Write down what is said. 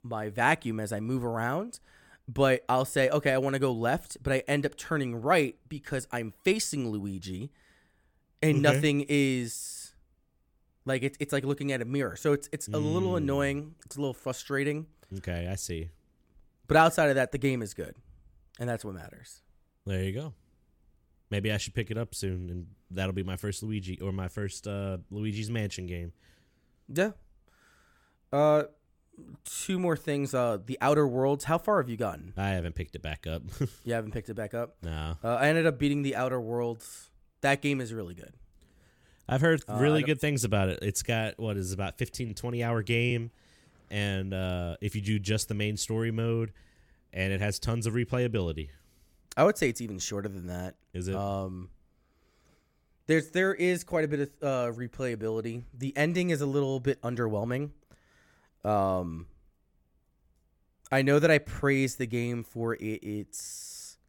my vacuum as I move around but i'll say okay i want to go left but i end up turning right because i'm facing luigi and okay. nothing is like it's it's like looking at a mirror so it's it's a mm. little annoying it's a little frustrating okay i see but outside of that the game is good and that's what matters there you go maybe i should pick it up soon and that'll be my first luigi or my first uh, luigi's mansion game yeah uh Two more things. Uh, the Outer Worlds. How far have you gotten? I haven't picked it back up. you haven't picked it back up? No. Nah. Uh, I ended up beating The Outer Worlds. That game is really good. I've heard really uh, good don't... things about it. It's got what is about 15, 20 hour game. And uh, if you do just the main story mode and it has tons of replayability. I would say it's even shorter than that. Is it? Um, there's, there is quite a bit of uh, replayability. The ending is a little bit underwhelming. Um I know that I praise the game for it, its